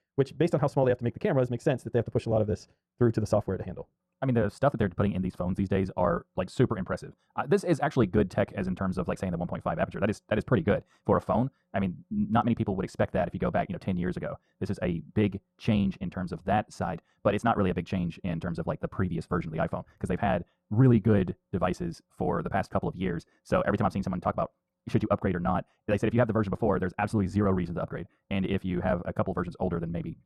which based on how small they have to make the cameras makes sense that they have to push a lot of this through to the software to handle i mean the stuff that they're putting in these phones these days are like super impressive uh, this is actually good tech as in terms of like saying the 1.5 aperture. That is, that is pretty good for a phone. I mean, n- not many people would expect that if you go back, you know, 10 years ago. This is a big change in terms of that side, but it's not really a big change in terms of like the previous version of the iPhone because they've had really good devices for the past couple of years. So every time I've seen someone talk about should you upgrade or not. They said if you have the version before there's absolutely zero reason to upgrade and if you have a couple of versions older than maybe